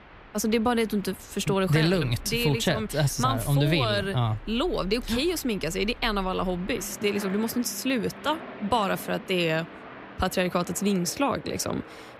Alltså det är bara det att du inte förstår det själv. Det är lugnt, det är fortsätt. Liksom, SSR, man får om du vill. Ja. lov. Det är okej okay att sminka sig, det är en av alla hobbys. Liksom, du måste inte sluta bara för att det är patriarkatets vingslag. Liksom.